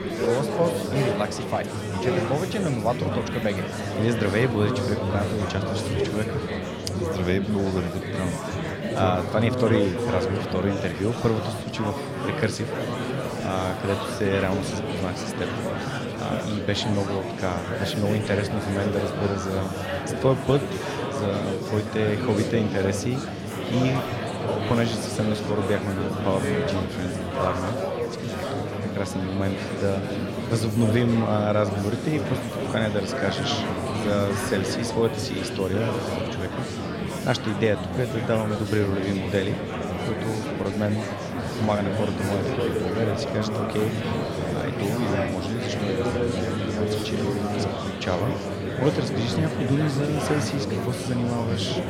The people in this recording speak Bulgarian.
Pro-Ospos и Relaxify. Научете повече на novator.bg Или здравей, благодаря, че прия поканата да участваш в човека. Здравей, благодаря за поканата. това ни е втори разговор, второ интервю. Първото се случи в Рекърсив, а, където се реално се запознах с теб. А, и беше много, така, беше много интересно за мен да разбера за, за твоя път, за твоите хобита, интереси и понеже съвсем наскоро бяхме на Power of BG and Friends във Варна и си казах, ето прекрасен момент да възобновим а, разговорите и просто да те поканя да разкажеш за себе си, своята си история в човека. Нашата идея тук е да даваме добри ролеви модели, което според мен помага на хората, моите хора в България да си кажат окей, а, ето или може, защо и аз да не мога, надявам се, че се получава. Моля да разкажи си няколко думи за себе си, с какво се занимаваш,